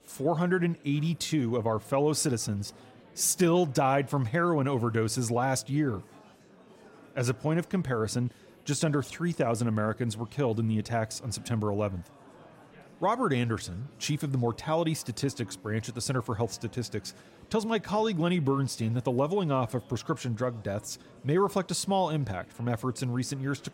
of our fellow citizens still died from heroin overdoses last year. As a point of comparison, just under 3,000 Americans were killed in the attacks on September 11th. Robert Anderson, chief of the Mortality Statistics Branch at the Center for Health Statistics, tells my colleague Lenny Bernstein that the leveling off of prescription drug deaths may reflect a small impact from efforts in recent years to